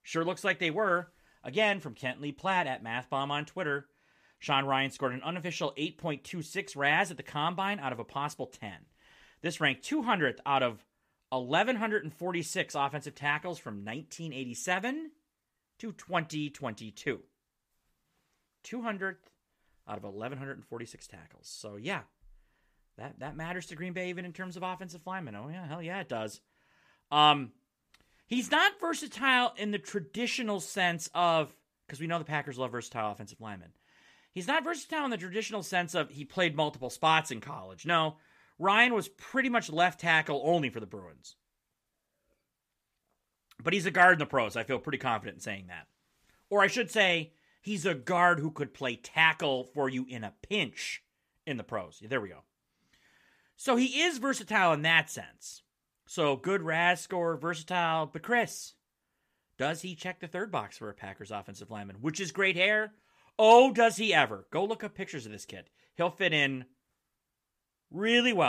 sure looks like they were again from kent lee platt at math bomb on twitter sean ryan scored an unofficial 8.26 ras at the combine out of a possible 10 this ranked 200th out of Eleven hundred and forty-six offensive tackles from nineteen eighty-seven to twenty twenty-two. Two hundred out of eleven hundred and forty-six tackles. So yeah, that, that matters to Green Bay even in terms of offensive lineman. Oh yeah, hell yeah, it does. Um, he's not versatile in the traditional sense of because we know the Packers love versatile offensive linemen. He's not versatile in the traditional sense of he played multiple spots in college. No. Ryan was pretty much left tackle only for the Bruins. But he's a guard in the pros. So I feel pretty confident in saying that. Or I should say, he's a guard who could play tackle for you in a pinch in the pros. Yeah, there we go. So he is versatile in that sense. So good, rad score, versatile. But Chris, does he check the third box for a Packers offensive lineman? Which is great hair. Oh, does he ever? Go look up pictures of this kid. He'll fit in. Really